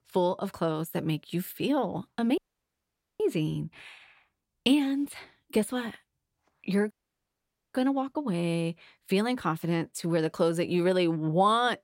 Full of clothes that make you feel amazing. And guess what? You're gonna walk away feeling confident to wear the clothes that you really want